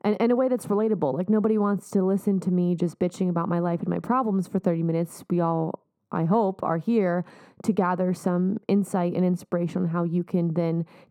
And in a way that's relatable. Like nobody wants to listen to me just bitching about my life and my problems for 30 minutes. We all, I hope, are here to gather some insight and inspiration on how you can then